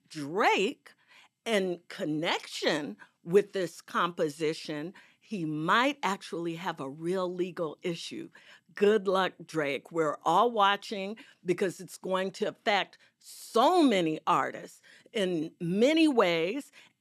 drake and connection with this composition, he might actually have a real legal issue. Good luck, Drake. We're all watching because it's going to affect so many artists in many ways